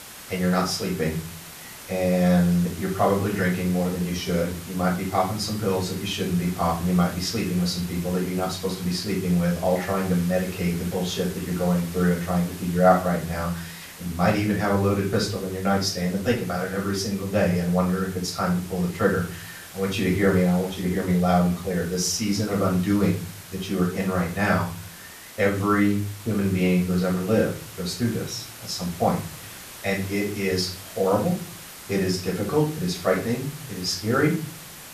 and you're not sleeping and you're probably drinking more than you should you might be popping some pills that you shouldn't be popping you might be sleeping with some people that you're not supposed to be sleeping with all trying to medicate the bullshit that you're going through and trying to figure out right now and you might even have a loaded pistol in your nightstand and think about it every single day and wonder if it's time to pull the trigger i want you to hear me and i want you to hear me loud and clear this season of undoing that you are in right now every human being who has ever lived goes through this at some point and it is horrible it is difficult it is frightening it is scary